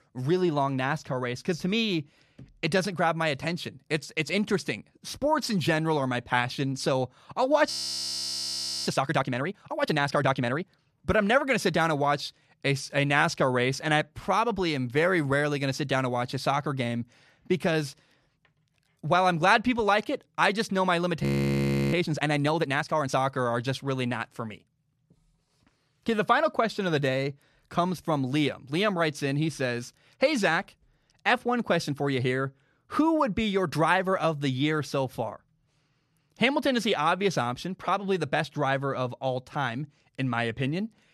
really long NASCAR race because to me, it doesn't grab my attention. It's, it's interesting. Sports in general are my passion. So I'll watch a soccer documentary, I'll watch a NASCAR documentary, but I'm never going to sit down and watch a, a NASCAR race. And I probably am very rarely going to sit down and watch a soccer game because while I'm glad people like it, I just know my limitations and I know that NASCAR and soccer are just really not for me. Okay, the final question of the day comes from Liam. Liam writes in, he says, Hey, Zach, F1 question for you here. Who would be your driver of the year so far? Hamilton is the obvious option, probably the best driver of all time, in my opinion,